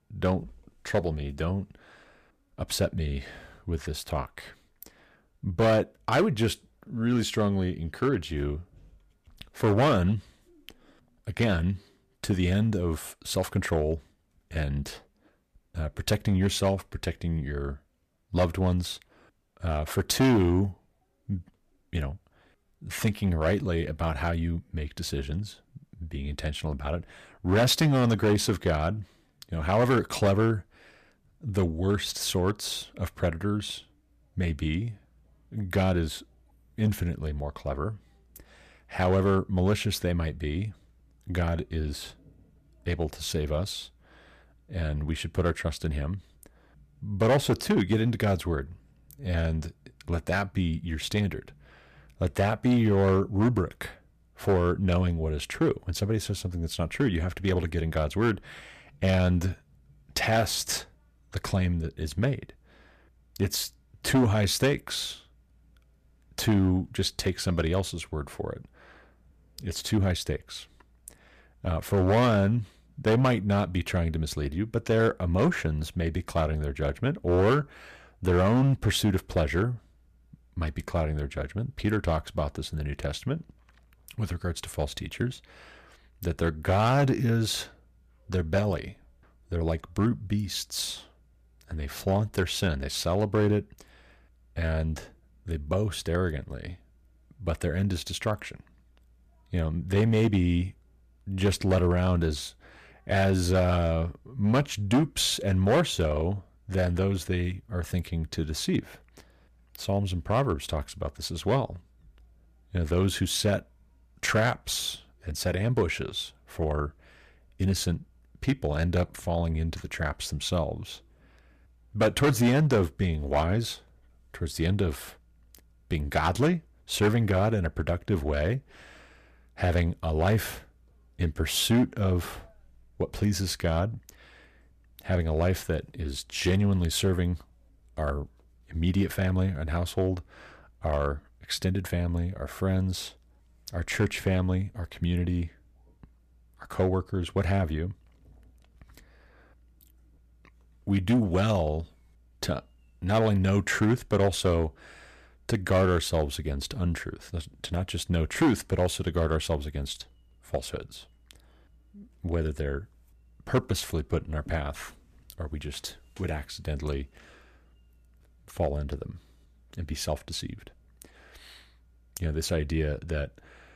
don't trouble me don't upset me with this talk but i would just really strongly encourage you for one again to the end of self-control and uh, protecting yourself protecting your loved ones uh, for two you know thinking rightly about how you make decisions being intentional about it resting on the grace of god you know however clever the worst sorts of predators may be god is infinitely more clever however malicious they might be god is able to save us and we should put our trust in him but also too get into god's word and let that be your standard let that be your rubric for knowing what is true. When somebody says something that's not true, you have to be able to get in God's word and test the claim that is made. It's too high stakes to just take somebody else's word for it. It's too high stakes. Uh, for one, they might not be trying to mislead you, but their emotions may be clouding their judgment or their own pursuit of pleasure might be clouding their judgment. Peter talks about this in the New Testament with regards to false teachers that their god is their belly. They're like brute beasts and they flaunt their sin. They celebrate it and they boast arrogantly, but their end is destruction. You know, they may be just let around as as uh, much dupes and more so than those they are thinking to deceive. Psalms and Proverbs talks about this as well. You know, those who set traps and set ambushes for innocent people end up falling into the traps themselves. But towards the end of being wise, towards the end of being godly, serving God in a productive way, having a life in pursuit of what pleases God, having a life that is genuinely serving our immediate family and household our extended family our friends our church family our community our coworkers what have you we do well to not only know truth but also to guard ourselves against untruth to not just know truth but also to guard ourselves against falsehoods whether they're purposefully put in our path or we just would accidentally fall into them and be self-deceived you know this idea that